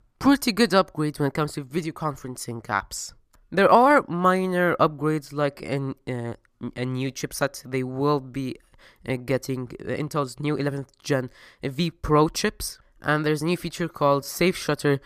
Pretty good upgrade when it comes to video conferencing apps. There are minor upgrades like an, uh, a new chipset. They will be uh, getting Intel's new 11th gen V Pro chips. And there's a new feature called Safe Shutter